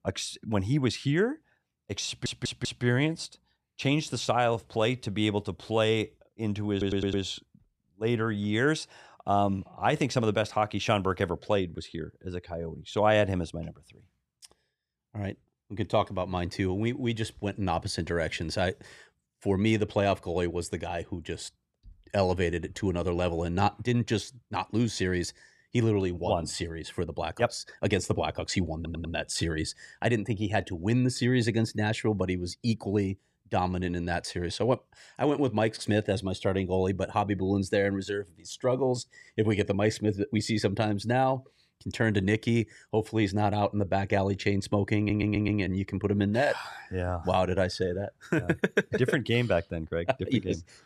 when he was here experienced changed the style of play to be able to play into his later years um, I think some of the best hockey Sean Burke ever played was here as a Coyote, so I add him as my number three. All right, we could talk about mine too. We we just went in opposite directions. I, for me, the playoff goalie was the guy who just elevated it to another level and not didn't just not lose series. He literally won, won. series for the Blackhawks yep. against the Blackhawks. He won that series. I didn't think he had to win the series against Nashville, but he was equally dominant in that series. So what I went with Mike Smith as my starting goalie, but Hobby Bullins there in reserve if he struggles. If we get the Mike Smith that we see sometimes now, can turn to Nikki. Hopefully he's not out in the back alley chain smoking and you can put him in net. Yeah. Wow did I say that? Yeah. A different game back then, greg Different yes.